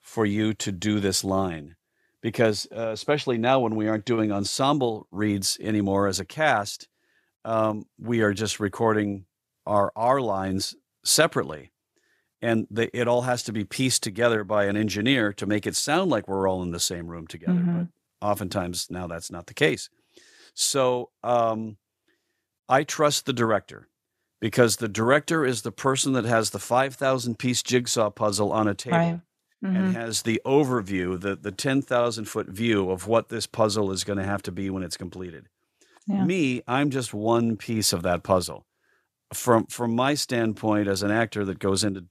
for you to do this line because uh, especially now when we aren't doing ensemble reads anymore as a cast um, we are just recording our r lines separately and the, it all has to be pieced together by an engineer to make it sound like we're all in the same room together. Mm-hmm. But oftentimes now that's not the case. So um, I trust the director because the director is the person that has the 5,000 piece jigsaw puzzle on a table right. mm-hmm. and has the overview, the, the 10,000 foot view of what this puzzle is going to have to be when it's completed. Yeah. Me, I'm just one piece of that puzzle. From, from my standpoint as an actor that goes in to